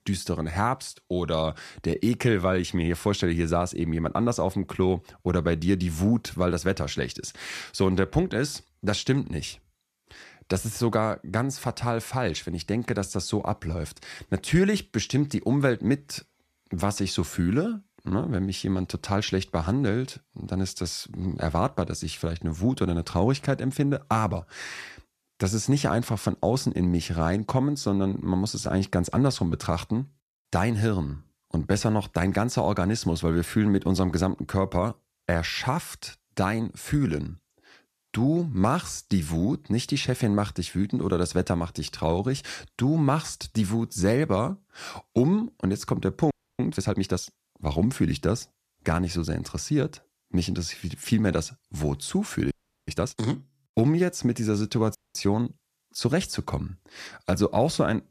düsteren Herbst oder der Ekel, weil ich mir hier vorstelle, hier saß eben jemand anders auf dem Klo oder bei dir die Wut, weil das Wetter schlecht ist. So, und der Punkt ist, das stimmt nicht. Das ist sogar ganz fatal falsch, wenn ich denke, dass das so abläuft. Natürlich bestimmt die Umwelt mit, was ich so fühle. Wenn mich jemand total schlecht behandelt, dann ist das erwartbar, dass ich vielleicht eine Wut oder eine Traurigkeit empfinde. Aber das ist nicht einfach von außen in mich reinkommen, sondern man muss es eigentlich ganz andersrum betrachten. Dein Hirn und besser noch dein ganzer Organismus, weil wir fühlen mit unserem gesamten Körper, erschafft dein Fühlen. Du machst die Wut, nicht die Chefin macht dich wütend oder das Wetter macht dich traurig. Du machst die Wut selber, um, und jetzt kommt der Punkt, weshalb mich das. Warum fühle ich das? Gar nicht so sehr interessiert. Mich interessiert vielmehr das, wozu fühle ich das? Mhm. Um jetzt mit dieser Situation zurechtzukommen. Also auch so ein